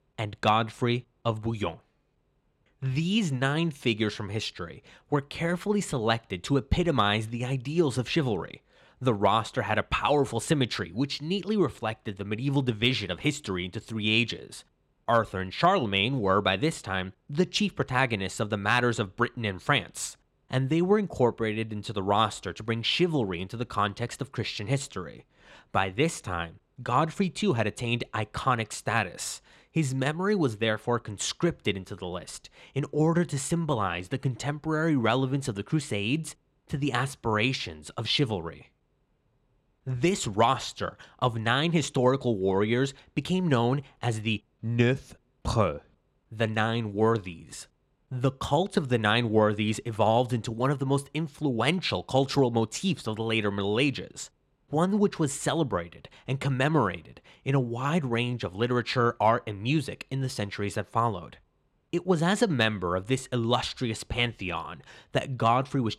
and Godfrey of Bouillon. These nine figures from history were carefully selected to epitomize the ideals of chivalry. The roster had a powerful symmetry which neatly reflected the medieval division of history into three ages. Arthur and Charlemagne were, by this time, the chief protagonists of the matters of Britain and France. And they were incorporated into the roster to bring chivalry into the context of Christian history. By this time, Godfrey too had attained iconic status. His memory was therefore conscripted into the list in order to symbolize the contemporary relevance of the Crusades to the aspirations of chivalry. This roster of nine historical warriors became known as the Neuf Preux, the Nine Worthies. The cult of the Nine Worthies evolved into one of the most influential cultural motifs of the later Middle Ages, one which was celebrated and commemorated in a wide range of literature, art, and music in the centuries that followed. It was as a member of this illustrious pantheon that Godfrey was